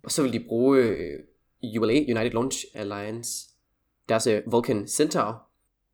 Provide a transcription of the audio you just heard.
Og så vil de bruge ULA, United Launch Alliance. Deres Vulcan Centaur.